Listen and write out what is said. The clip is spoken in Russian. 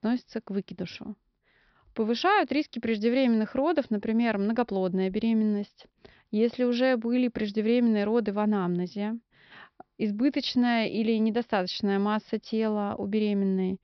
к выкидушу. Повышают риски преждевременных родов, например, многоплодная беременность. Если уже были преждевременные роды в анамнезе, избыточная или недостаточная масса тела у беременной,